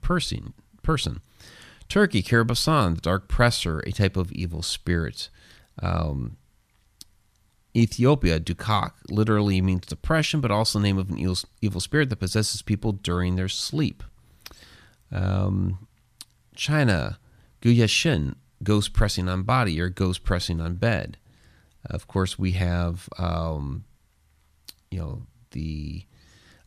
person. Turkey, Karabasan, the Dark Presser, a type of evil spirit. Um, Ethiopia, Dukak, literally means depression, but also the name of an evil, evil spirit that possesses people during their sleep. Um, China, Guiyashin. Ghost pressing on body or ghost pressing on bed. Of course, we have, um, you know, the